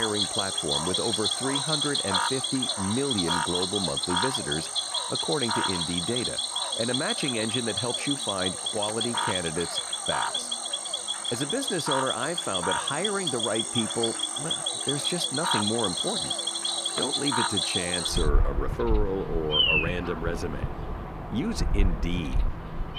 platform with over 350 million global monthly visitors. According to Indeed data, and a matching engine that helps you find quality candidates fast. As a business owner, I've found that hiring the right people—well, there's just nothing more important. Don't leave it to chance or a referral or a random resume. Use Indeed.